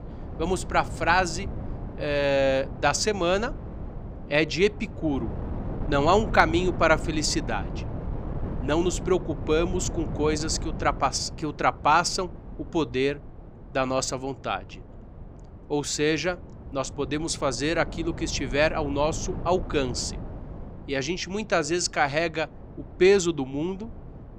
Vamos para a frase eh, da semana: é de Epicuro. Não há um caminho para a felicidade. Não nos preocupamos com coisas que, ultrapass- que ultrapassam o poder da nossa vontade. Ou seja, nós podemos fazer aquilo que estiver ao nosso alcance. E a gente muitas vezes carrega o peso do mundo.